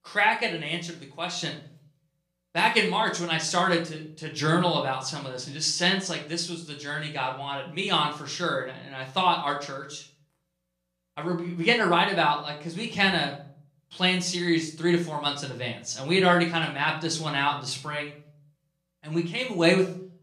crack at an answer to the question, back in March when I started to to journal about some of this and just sense like this was the journey God wanted me on for sure, and I thought our church, I began to write about like because we kind of planned series three to four months in advance, and we had already kind of mapped this one out in the spring, and we came away with